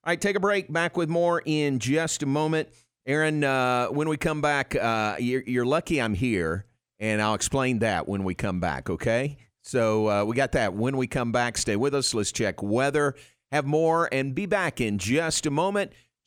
right, take a break, back with more in just a moment. Aaron, uh, when we come back, uh, you're, you're lucky I'm here, and I'll explain that when we come back, okay? So uh, we got that. When we come back, stay with us. Let's check weather, have more, and be back in just a moment.